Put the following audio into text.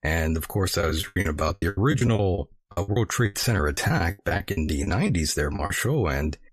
and of course, I was reading about the original uh, World Trade Center attack back in the 90s there Marshall, and